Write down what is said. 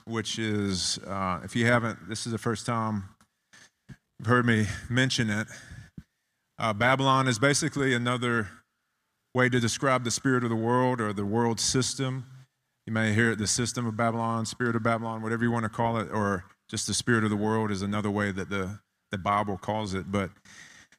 which is, uh, if you haven't, this is the first time you've heard me mention it. Uh, Babylon is basically another way to describe the spirit of the world or the world system. You may hear it the system of Babylon, spirit of Babylon, whatever you want to call it, or just the spirit of the world is another way that the the Bible calls it. But